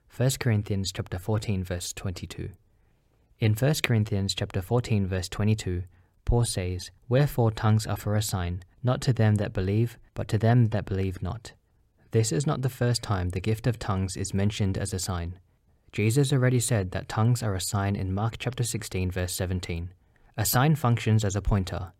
1 Corinthians chapter 14 verse 22 in 1 corinthians chapter 14 verse 22 paul says wherefore tongues are for a sign not to them that believe but to them that believe not this is not the first time the gift of tongues is mentioned as a sign jesus already said that tongues are a sign in mark chapter 16 verse 17 a sign functions as a pointer